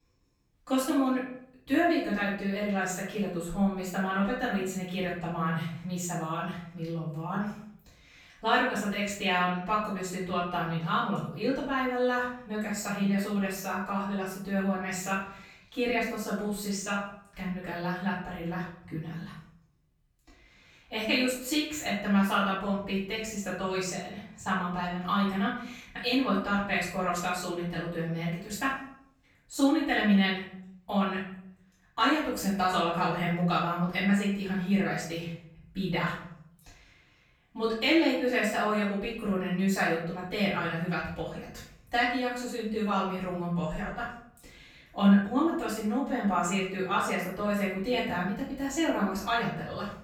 Koska mun työviikko täyttyy erilaisissa kirjoitushommista, mä oon opettanut itseni kirjoittamaan missä vaan, milloin vaan. Laadukasta tekstiä on pakko pystyä tuottamaan niin aamulla kuin iltapäivällä, mökässä, hiljaisuudessa, kahvilassa, työhuoneessa, kirjastossa, bussissa, kännykällä, läppärillä, kynällä. Ehkä just siksi, että mä saatan pomppia tekstistä toiseen saman päivän aikana. Mä en voi tarpeeksi korostaa suunnittelutyön merkitystä. Suunnitteleminen on ajatuksen tasolla kauhean mukavaa, mutta en mä siitä ihan hirveästi pidä. Mutta ellei kyseessä ole joku pikkuruinen nysäjuttu, mä teen aina hyvät pohjat. Tääkin jakso syntyy valmiin rungon pohjalta. On huomattavasti nopeampaa siirtyä asiasta toiseen, kun tietää, mitä pitää seuraavaksi ajatella.